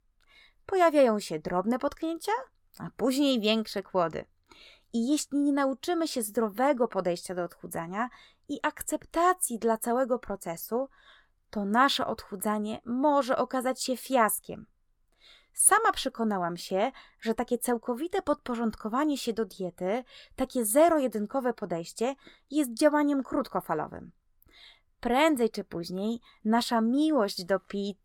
Pojawiają się drobne potknięcia, a później większe kłody. I jeśli nie nauczymy się zdrowego podejścia do odchudzania i akceptacji dla całego procesu, to nasze odchudzanie może okazać się fiaskiem. Sama przekonałam się, że takie całkowite podporządkowanie się do diety, takie zero-jedynkowe podejście, jest działaniem krótkofalowym. Prędzej czy później nasza miłość do